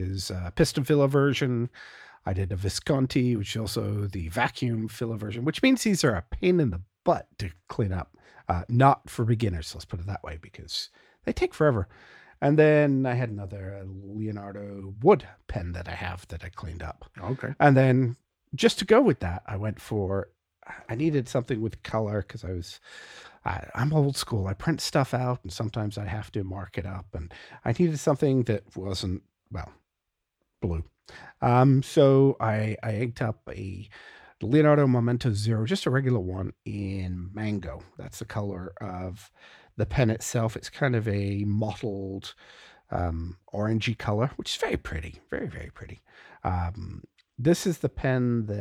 a piston filler version i did a visconti which is also the vacuum filler version which means these are a pain in the butt to clean up uh, not for beginners let's put it that way because they take forever and then i had another leonardo wood pen that i have that i cleaned up okay and then just to go with that i went for i needed something with color because i was I, i'm old school i print stuff out and sometimes i have to mark it up and i needed something that wasn't well blue. Um, so I, I inked up a Leonardo momento zero, just a regular one in mango. That's the color of the pen itself. It's kind of a mottled, um, orangey color, which is very pretty, very, very pretty. Um, this is the pen